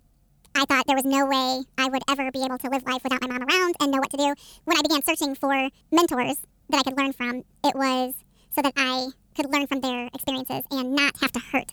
I thought there was no way I would ever be able to live life without my mom around and know what to do. When I began searching for mentors that I could learn from, it was so that I. Could learn from their experiences and not have to hurt